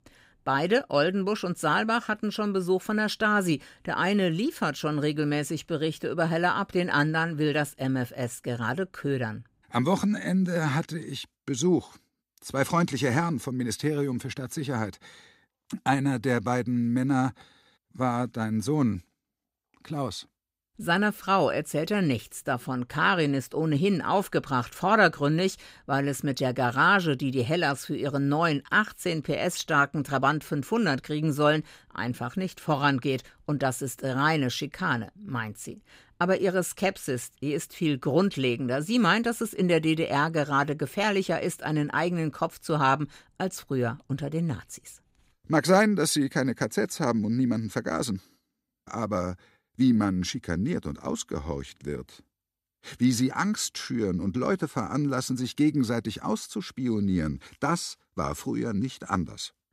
Beide, Oldenbusch und Saalbach, hatten schon Besuch von der Stasi. Der eine liefert schon regelmäßig Berichte über Heller ab, den anderen will das MFS gerade ködern. Am Wochenende hatte ich Besuch. Zwei freundliche Herren vom Ministerium für Staatssicherheit. Einer der beiden Männer war dein Sohn, Klaus. Seiner Frau erzählt er nichts davon. Karin ist ohnehin aufgebracht vordergründig, weil es mit der Garage, die die hellers für ihren neuen 18 PS starken Trabant 500 kriegen sollen, einfach nicht vorangeht. Und das ist reine Schikane, meint sie. Aber ihre Skepsis die ist viel grundlegender. Sie meint, dass es in der DDR gerade gefährlicher ist, einen eigenen Kopf zu haben, als früher unter den Nazis. Mag sein, dass sie keine KZs haben und niemanden vergasen. Aber. Wie man schikaniert und ausgehorcht wird. Wie sie Angst schüren und Leute veranlassen, sich gegenseitig auszuspionieren, das war früher nicht anders.